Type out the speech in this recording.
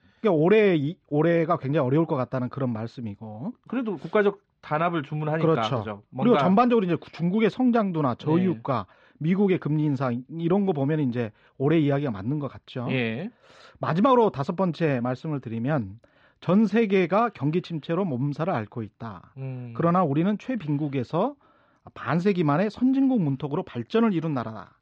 올해 올해가 굉장히 어려울 것 같다는 그런 말씀이고. 그래도 국가적 단합을 주문하니까 그렇죠. 그렇죠. 뭔가 그리고 전반적으로 이제 중국의 성장도나 저유가, 예. 미국의 금리 인상 이런 거 보면 이제 올해 이야기가 맞는 것 같죠. 예. 마지막으로 다섯 번째 말씀을 드리면 전 세계가 경기 침체로 몸살을 앓고 있다. 음. 그러나 우리는 최빈국에서 반세기만의 선진국 문턱으로 발전을 이룬 나라다.